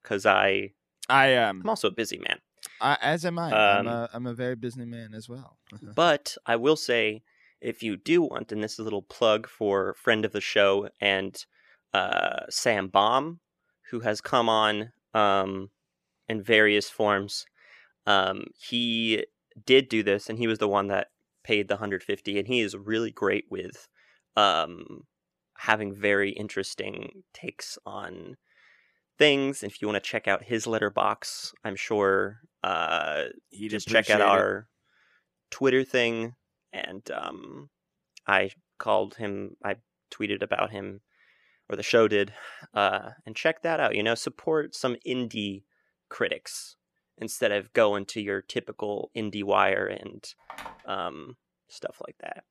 i i am um, i'm also a busy man i as am i um, I'm, a, I'm a very busy man as well but i will say if you do want and this is a little plug for friend of the show and uh, sam baum who has come on um in various forms um he did do this and he was the one that Paid the 150 and he is really great with um, having very interesting takes on things and if you want to check out his letterbox I'm sure uh, you just check out our it. Twitter thing and um, I called him I tweeted about him or the show did uh, and check that out you know support some indie critics instead of going to your typical indie wire and um stuff like that.